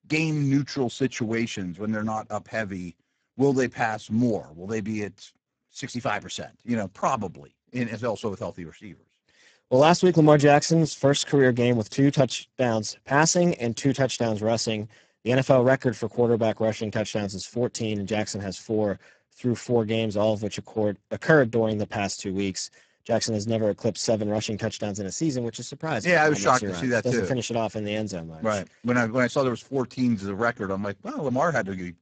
game neutral situations when they're not up heavy will they pass more will they be at Sixty-five percent, you know, probably, and also with healthy receivers. Well, last week, Lamar Jackson's first career game with two touchdowns passing and two touchdowns rushing. The NFL record for quarterback rushing touchdowns is fourteen, and Jackson has four through four games, all of which accord- occurred during the past two weeks. Jackson has never eclipsed seven rushing touchdowns in a season, which is surprising. Yeah, I was shocked Marcy to runs. see that Doesn't too. finish it off in the end zone much. right? When I when I saw there was 14s as a record, I'm like, well, Lamar had to be you